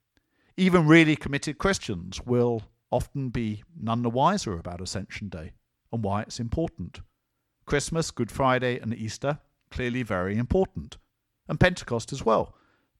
Even really committed Christians will often be none the wiser about Ascension Day and why it's important. Christmas, Good Friday, and Easter clearly very important, and Pentecost as well,